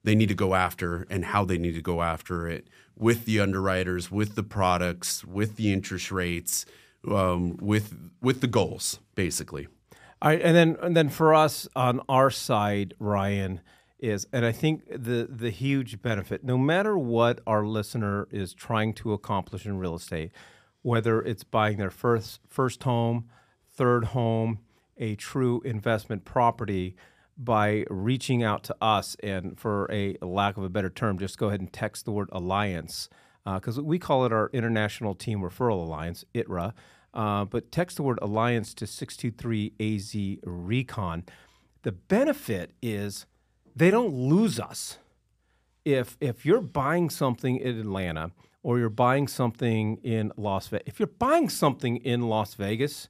they need to go after and how they need to go after it with the underwriters, with the products, with the interest rates, um, with with the goals, basically. All right, and then and then for us on our side, Ryan is and I think the the huge benefit, no matter what our listener is trying to accomplish in real estate, whether it's buying their first first home, third home, a true investment property by reaching out to us and for a lack of a better term, just go ahead and text the word alliance because uh, we call it our international team referral Alliance, ITRA. Uh, but text the word alliance to 623az recon the benefit is they don't lose us if, if you're buying something in atlanta or you're buying something in las vegas if you're buying something in las vegas